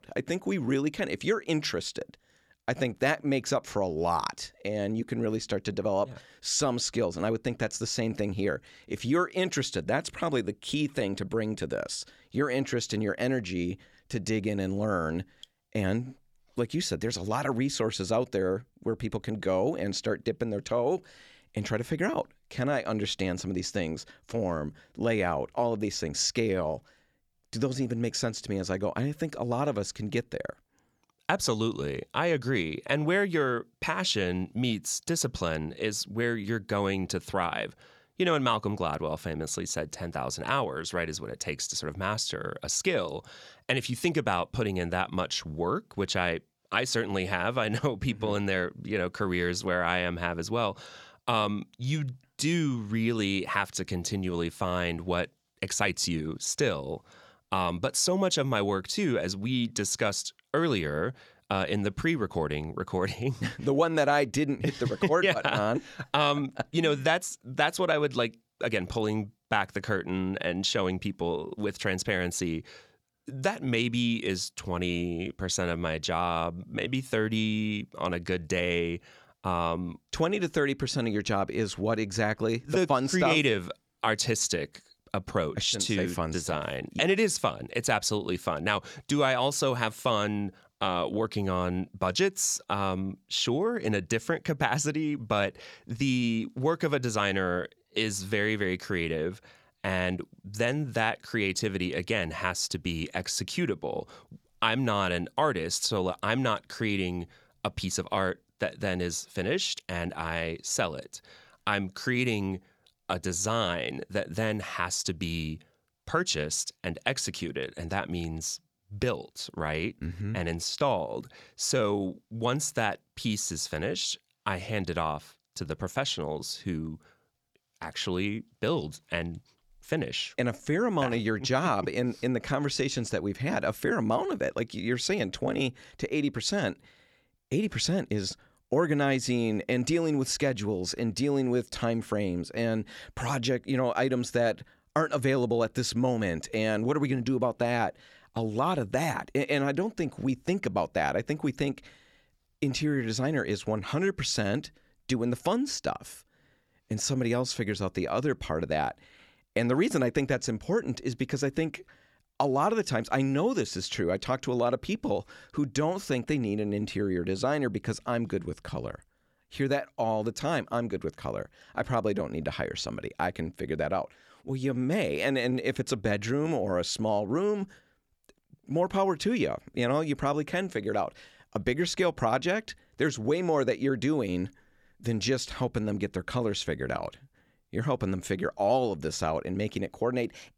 I think we really can, if you're interested. I think that makes up for a lot, and you can really start to develop yeah. some skills. And I would think that's the same thing here. If you're interested, that's probably the key thing to bring to this your interest and your energy to dig in and learn. And like you said, there's a lot of resources out there where people can go and start dipping their toe and try to figure out can I understand some of these things, form, layout, all of these things, scale? Do those even make sense to me as I go? I think a lot of us can get there. Absolutely. I agree. And where your passion meets discipline is where you're going to thrive. You know, and Malcolm Gladwell famously said 10,000 hours, right, is what it takes to sort of master a skill. And if you think about putting in that much work, which I I certainly have. I know people in their, you know, careers where I am have as well. Um, you do really have to continually find what excites you still. Um, but so much of my work too, as we discussed earlier uh, in the pre-recording recording, the one that I didn't hit the record button. <on. laughs> um, you know, that's that's what I would like again, pulling back the curtain and showing people with transparency. That maybe is twenty percent of my job, maybe thirty on a good day. Twenty um, to thirty percent of your job is what exactly? The, the fun, creative, stuff? artistic approach to fun design yeah. and it is fun it's absolutely fun now do i also have fun uh, working on budgets um sure in a different capacity but the work of a designer is very very creative and then that creativity again has to be executable i'm not an artist so i'm not creating a piece of art that then is finished and i sell it i'm creating a design that then has to be purchased and executed. And that means built, right? Mm-hmm. And installed. So once that piece is finished, I hand it off to the professionals who actually build and finish. And a fair amount that. of your job in, in the conversations that we've had, a fair amount of it, like you're saying 20 to 80%, 80% is organizing and dealing with schedules and dealing with timeframes and project you know items that aren't available at this moment and what are we going to do about that a lot of that and i don't think we think about that i think we think interior designer is 100% doing the fun stuff and somebody else figures out the other part of that and the reason i think that's important is because i think a lot of the times, I know this is true. I talk to a lot of people who don't think they need an interior designer because I'm good with color. Hear that all the time. I'm good with color. I probably don't need to hire somebody. I can figure that out. Well, you may. And, and if it's a bedroom or a small room, more power to you. You know, you probably can figure it out. A bigger scale project, there's way more that you're doing than just helping them get their colors figured out you're helping them figure all of this out and making it coordinate